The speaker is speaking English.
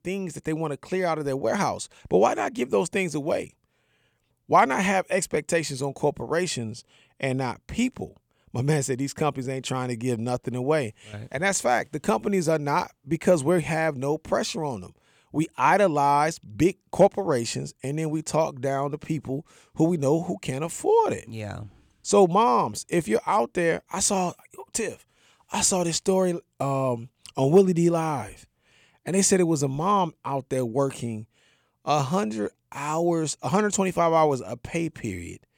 things that they want to clear out of their warehouse. But why not give those things away? Why not have expectations on corporations and not people? My man said these companies ain't trying to give nothing away. Right. And that's fact the companies are not because we have no pressure on them. We idolize big corporations and then we talk down to people who we know who can't afford it. Yeah. So, moms, if you're out there, I saw, oh, Tiff, I saw this story um, on Willie D Live, and they said it was a mom out there working 100 hours, 125 hours a pay period